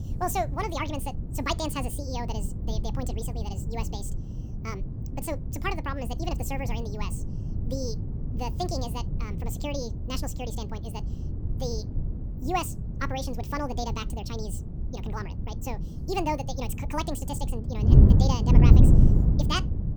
Well, so one of the arguments that so ByteDance has a CEO that is they they appointed recently that is U.S. based, um, but so so part of the problem is that even if the servers are in the U.S. the the thinking is that um, from a security national security standpoint is that the us operations would funnel the data back to their chinese you know conglomerate right so even though that the, you know it's co- collecting statistics and you know and, and and data and demographics if that